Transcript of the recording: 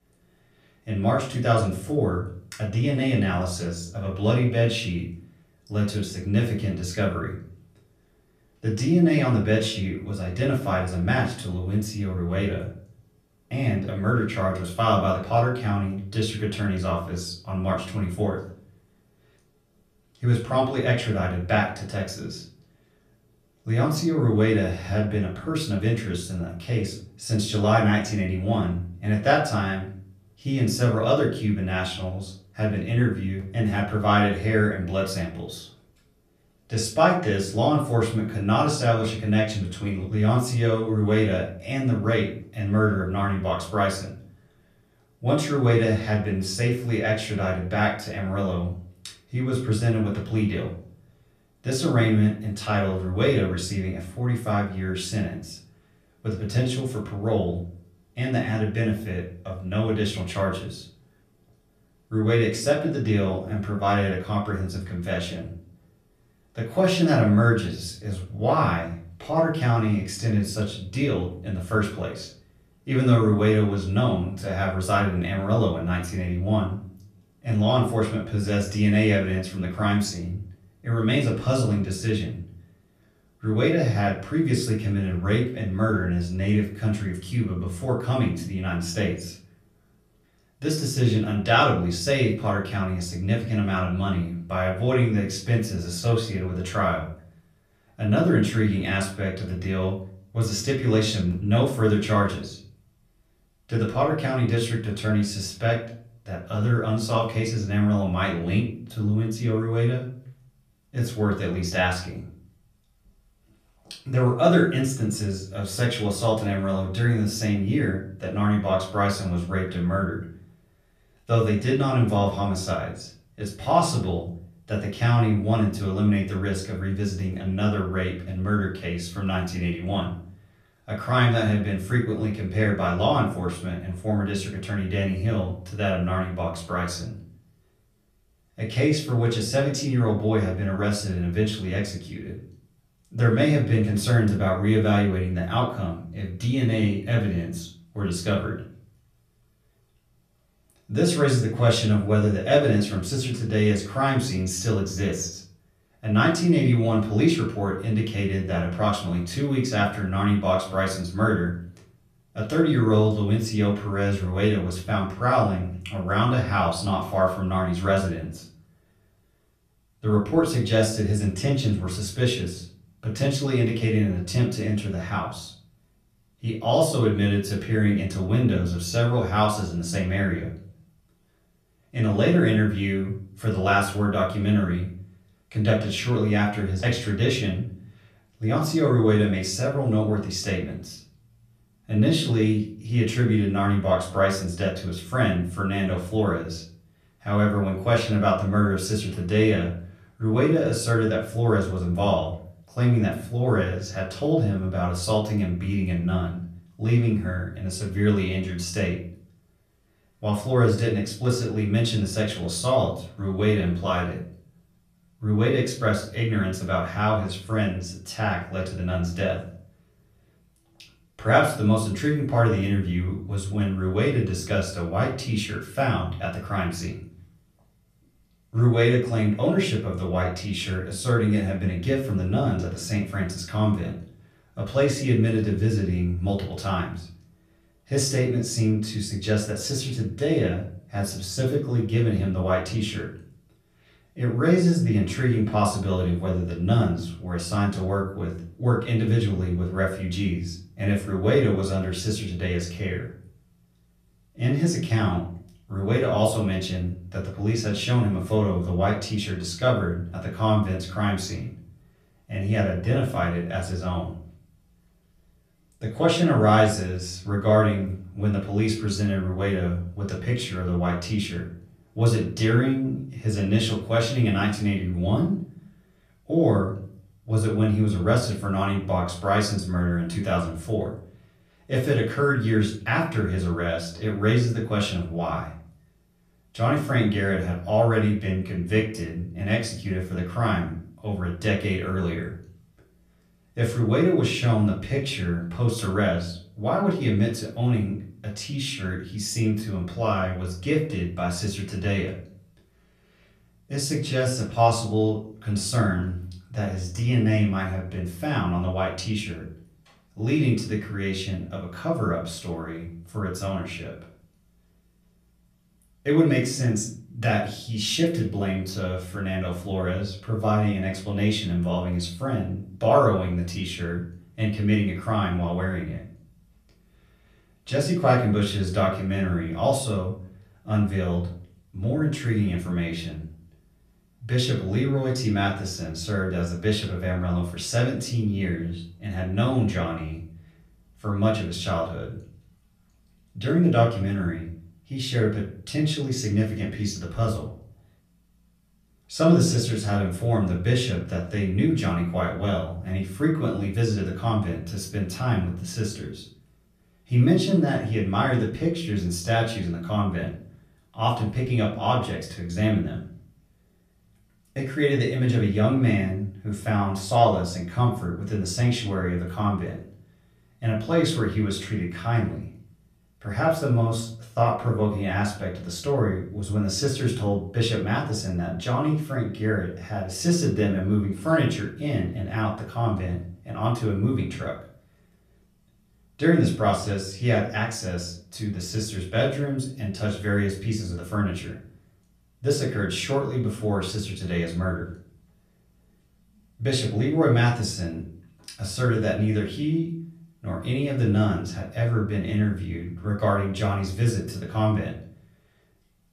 In March 2004, a DNA analysis of a bloody bedsheet led to a significant discovery. The DNA on the bedsheet was identified as a match to Luencio Rueda, and a murder charge was filed by the Potter County District Attorney's Office on March 24th. He was promptly extradited back to Texas. Leoncio Rueda had been a person of interest in the case since July 1981, and at that time he and several other Cuban nationals had been interviewed and had provided hair and blood samples. Despite this, law enforcement could not establish a connection between Leoncio Rueda and the rape and murder of Narni Box Bryson. Once Rueda had been safely extradited back to Amarillo, he was presented with a plea deal. This arraignment entitled Rueda receiving a 45 year sentence with the potential for parole and the added benefit of no additional charges. Rueda accepted the deal and provided a comprehensive confession. The question that emerges is why Potter County extended such a deal in the first place. Even though Rueda was known to have resided in Amarillo in 1981 and law enforcement possessed DNA evidence from the crime scene, it remains a puzzling decision. Rueda had previously committed rape and murder in his native country of Cuba before coming to the United States. This decision undoubtedly saved Potter County a significant amount of money by avoiding the expenses associated with the trial. Another intriguing aspect of the deal was the stipulation of no further charges. Did the Potter County District Attorney suspect that other unsolved cases in Amarillo might link to Luencio Rueda? It's worth at least asking. There were other instances of sexual assault in Amarillo during the same year that Narni Box Bryson was raped and murdered. Though they did not involve homicides, it's possible that the county wanted to eliminate the risk of revisiting another rape and murder case from 1981, a crime that had been frequently compared by law enforcement and former District Attorney Danny Hill to that of Narni Box Bryson a case for which a 17-year-old boy had been arrested and eventually executed. There may have been concerns about reevaluating the outcome if DNA evidence were discovered. This raises the question of whether the evidence from Sister Today's crime scene still exists. A 1981 police report indicated that approximately two weeks after Narni Box Bryson's murder, a 30 year old Luencio Perez Rueda was found prowling around a house not far from Narni's residence. The report suggested his intentions were suspicious, potentially indicating an attempt to enter the house. He also admitted to peering into windows of several houses in the same area. In a later interview for the Last Word documentary, conducted shortly after his extradition, Leoncio Rueda made several noteworthy statements. Initially, he attributed Narnibox Bryson's death to his friend, Fernando Flores. However, when questioned about the murder of Sister Tadea, Rueda asserted that Flores was involved, claiming that Flores had told him about assaulting and beating a nun, leaving her in a severely injured state. While Flores didn't explicitly mention the sexual assault, Rueda implied it. Rueda expressed ignorance about how his friend's attack led to the nun's death. Perhaps the most intriguing part of the interview was when Rueda discussed a white t shirt found at the crime scene. Rueda claimed ownership of the white t shirt, asserting it had been a gift from the nuns at the St. Francis Convent, a place he admitted to visiting multiple times. His statement seemed to suggest that Sister Tadea had specifically given him the white t shirt. It raises the intriguing possibility of whether the nuns were assigned to work, with, work individually with refugees and if Rueda was under Sister Tadea's care. In his account, Rueda also mentioned that the police had shown him a photo of the white T shirt discovered at the convent's crime scene, and he had identified it as his own. The question arises regarding when the police presented Rueda with a picture of the white T shirt. Was it during his initial questioning in nineteen eighty one? Or was it when he was arrested for nani box bryson's murder in 2004 if it occurred years after his arrest it raises the question of why johnny frank garrett had already been convicted and executed for the crime over a decade earlier. if rueda was shown the picture post arrest why would he admit to owning a t-shirt he seemed to imply was gifted by sister tadea it suggests a possible concern. That his DNA might have been found on the white t shirt, leading to the creation of a cover up story for its ownership. It would make sense that he shifted blame to Fernando Flores, providing an explanation involving his friend borrowing the t shirt and committing a crime while wearing it. Jesse Quackenbush's documentary also unveiled more intriguing information. Bishop Leroy T. Matheson served as a bishop of Amarillo for 17 years and had known Johnny for much of his childhood. During the documentary, he shared a potentially significant piece of the puzzle. Some of the sisters had informed the bishop that they knew Johnny quite well, and he frequently visited the convent to spend time with the sisters. He mentioned that he admired the pictures and statues in the convent, often picking up objects to examine them. It created the image of a young man who found solace and comfort within the sanctuary of the convent, in a place where he was treated kindly. Perhaps the most thought provoking aspect of the story was when the sisters told Bishop Matheson that Johnny Frank Garrett had assisted them in moving furniture in and out the convent and onto a moving truck. During this process, he had access to the sisters' bedrooms and touched various pieces of the furniture. This occurred shortly before Sister Today's murder. Bishop Leroy Matheson asserted that neither he nor any of the nuns had ever been interviewed regarding Johnny's visit to the convent.